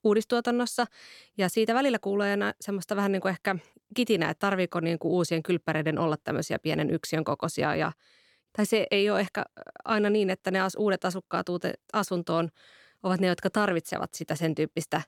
uudistuotannossa, ja siitä välillä kuulee semmoista vähän niin kuin ehkä kitinä, että tarviko niin uusien kylppäreiden olla tämmöisiä pienen yksiön kokosia. tai se ei ole ehkä aina niin, että ne uudet asukkaat uuteen asuntoon ovat ne, jotka tarvitsevat sitä sen tyyppistä